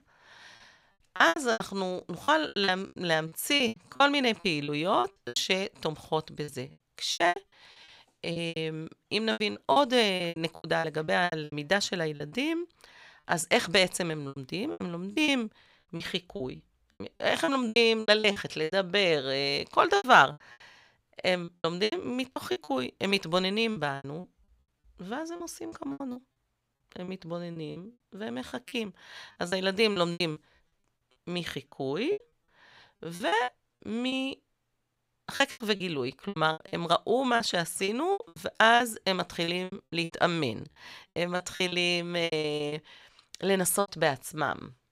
אז אנחנו נוכל לה, להמציא כל מיני פעילויות שתומכות בזה. כשה, אם נבין עוד נקודה לגבי הלמידה של הילדים, אז איך בעצם הם לומדים? הם לומדים מחיקוי. איך הם לומדים ללכת, לדבר, כל דבר. הם לומדים מתוך חיקוי. הם מתבוננים בנו, ואז הם עושים כמונו. הם מתבוננים והם מחכים. אז הילדים לומדים... מחיקוי ומחקר וגילוי, כלומר, הם ראו מה שעשינו ואז הם מתחילים להתאמין, הם מתחילים אה, לנסות בעצמם.